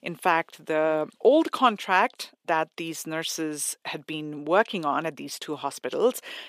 In fact, the old contract that these nurses had been working on at these two hospitals